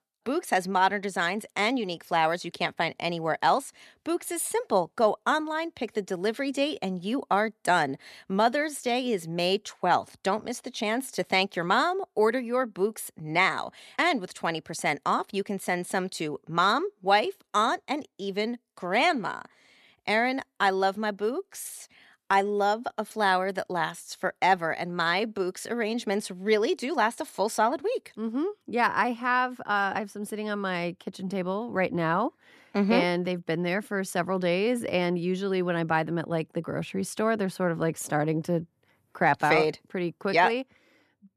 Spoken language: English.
Books has modern designs and unique flowers you can't find anywhere else. Books is simple. Go online, pick the delivery date, and you are done. Mother's Day is May 12th. Don't miss the chance to thank your mom. Order your books now. And with 20% off, you can send some to mom, wife, aunt, and even grandma. Erin, I love my books. I love a flower that lasts forever, and my books arrangements really do last a full solid week. Mm-hmm. yeah, I have uh, I have some sitting on my kitchen table right now, mm-hmm. and they've been there for several days. And usually when I buy them at like the grocery store, they're sort of like starting to crap Fade. out pretty quickly. Yep